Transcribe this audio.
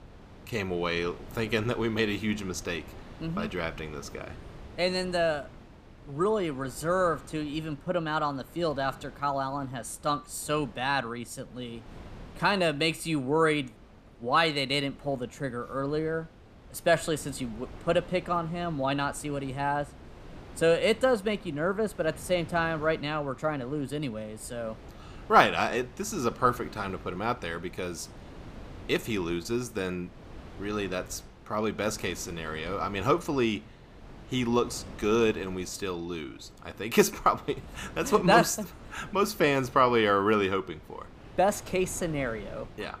came away thinking that we made a huge mistake mm-hmm. by drafting this guy. And then the really reserve to even put him out on the field after Kyle Allen has stunk so bad recently kind of makes you worried why they didn't pull the trigger earlier, especially since you w- put a pick on him. Why not see what he has? So it does make you nervous, but at the same time, right now we're trying to lose anyways. So. Right, I, it, this is a perfect time to put him out there because if he loses then really that's probably best case scenario. I mean hopefully he looks good and we still lose. I think it's probably that's what that's most most fans probably are really hoping for. Best case scenario. Yeah.